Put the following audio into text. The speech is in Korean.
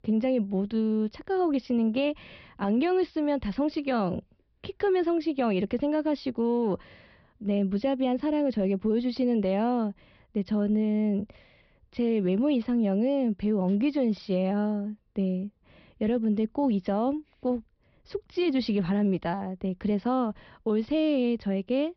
굉장히 모두 착각하고 계시는 게 안경을 쓰면 다 성시경 키 크면 성시경 이렇게 생각하시고 네 무자비한 사랑을 저에게 보여주시는데요. 네 저는 제 외모 이상형은 배우 엄기준 씨예요. 네 여러분들 꼭이점꼭숙지해주시기 바랍니다. 네 그래서 올 새해에 저에게